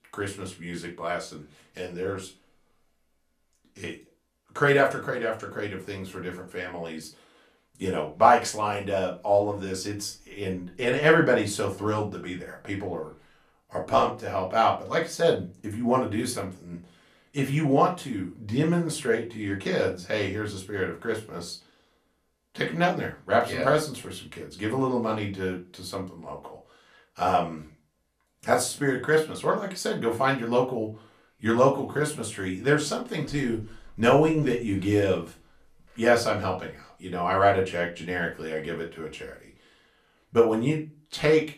Christmas music blasting and there's it, crate after crate after crate of things for different families. You know, bikes lined up. All of this. It's and and everybody's so thrilled to be there. People are are pumped to help out. But like I said, if you want to do something, if you want to demonstrate to your kids, hey, here's the spirit of Christmas. Take them down there. Wrap some yeah. presents for some kids. Give a little money to to something local. Um, that's the spirit of Christmas. Or like I said, go find your local your local Christmas tree. There's something to knowing that you give. Yes, I'm helping out. You know, I write a check generically, I give it to a charity. But when you take